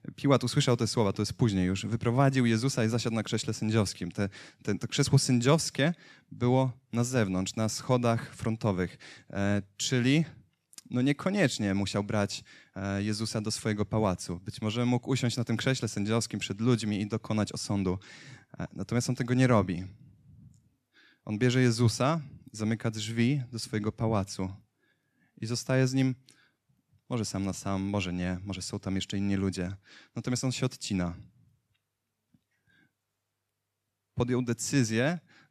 Piłat usłyszał te słowa, to jest później już, wyprowadził Jezusa i zasiadł na krześle sędziowskim. Te, te, to krzesło sędziowskie było na zewnątrz, na schodach frontowych, e, czyli no niekoniecznie musiał brać e, Jezusa do swojego pałacu. Być może mógł usiąść na tym krześle sędziowskim przed ludźmi i dokonać osądu, e, natomiast on tego nie robi. On bierze Jezusa, zamyka drzwi do swojego pałacu. I zostaje z nim może sam na sam, może nie, może są tam jeszcze inni ludzie. Natomiast on się odcina. Podjął decyzję,